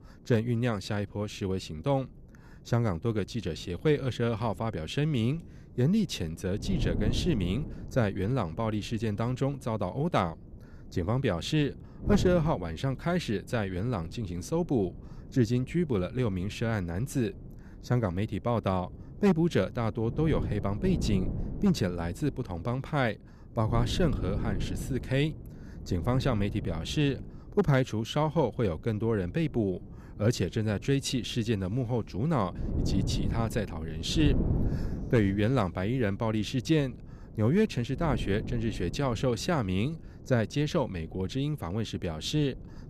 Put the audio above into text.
正酝酿下一波示威行动。香港多个记者协会二十二号发表声明，严厉谴责记者跟市民在元朗暴力事件当中遭到殴打。警方表示，二十二号晚上开始在元朗进行搜捕，至今拘捕了六名涉案男子。香港媒体报道。被捕者大多都有黑帮背景，并且来自不同帮派，包括圣和和十四 K。警方向媒体表示，不排除稍后会有更多人被捕，而且正在追缉事件的幕后主脑以及其他在逃人士。对于元朗白衣人暴力事件，纽约城市大学政治学教授夏明在接受美国之音访问时表示